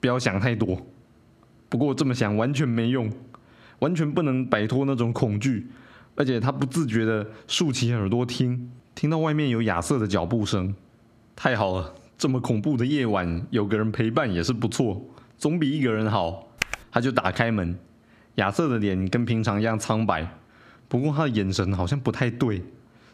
不要想太多。不过这么想完全没用，完全不能摆脱那种恐惧。而且他不自觉的竖起耳朵听，听到外面有亚瑟的脚步声。太好了，这么恐怖的夜晚有个人陪伴也是不错，总比一个人好。他就打开门，亚瑟的脸跟平常一样苍白，不过他的眼神好像不太对